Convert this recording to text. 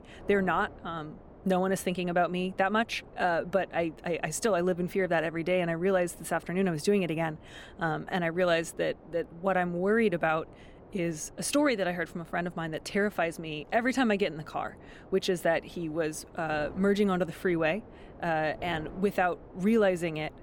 They're not. Um, no one is thinking about me that much, uh, but I, I, I still I live in fear of that every day and I realized this afternoon I was doing it again. Um, and I realized that, that what I'm worried about is a story that I heard from a friend of mine that terrifies me every time I get in the car, which is that he was uh, merging onto the freeway uh, and without realizing it,